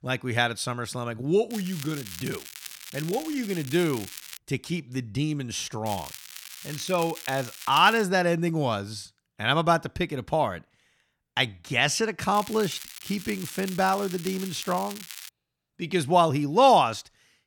like we had at SummerSlam. Like, what were you gonna do? And what were you gonna do to keep the demon strong? And so as odd as that ending was, and I'm about to pick it apart, I guess it accomplished keeping Finn Balor the demon strong. Because while he lost,